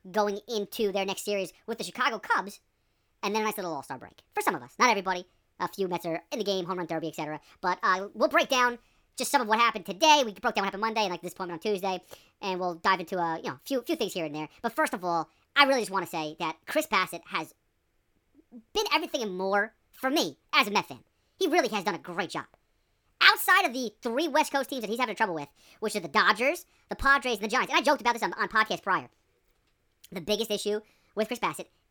going into their next series with the Chicago Cubs, and then a nice little All Star break for some of us, not everybody. A few Mets are in the game, home run derby, etc. But uh, we'll break down just some of what happened today. We broke down what happened Monday and like the disappointment on Tuesday, and we'll dive into a you know few few things here and there. But first of all, I really just want to say that Chris Bassett has. Been everything and more for me as a Met fan. He really has done a great job. Outside of the three West Coast teams that he's having trouble with, which are the Dodgers, the Padres, and the Giants. And I joked about this on, on podcast prior. The biggest issue with Chris Bassett